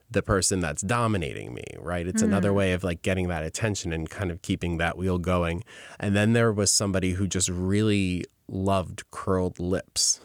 the person that's dominating me, right? It's mm-hmm. another way of like getting that attention and kind of keeping that wheel going. And then there was somebody who just really loved curled lips.